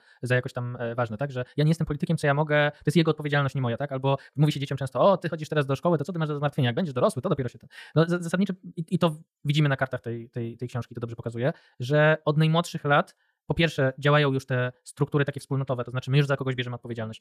za jakoś tam ważne, tak że ja nie jestem politykiem, co ja mogę, to jest jego odpowiedzialność, nie moja. tak? Albo mówi się dzieciom często, o ty chodzisz teraz do szkoły, to co ty masz za zmartwienie, jak będziesz dorosły, to dopiero się ten... No z- Zasadniczo i-, i to widzimy na kartach tej, tej, tej książki, to dobrze pokazuje, że od najmłodszych lat po pierwsze działają już te, Struktury takie wspólnotowe, to znaczy my już za kogoś bierzemy odpowiedzialność,